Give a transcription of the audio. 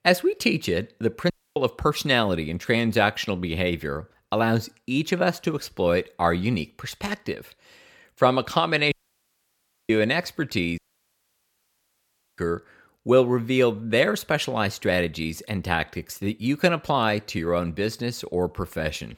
As we teach it, the principle of personality and transactional behavior allows each of us to exploit our unique perspective. From a combination worldview and expertise, speaker will reveal their specialized strategies and tactics that you can apply to your own business or profession.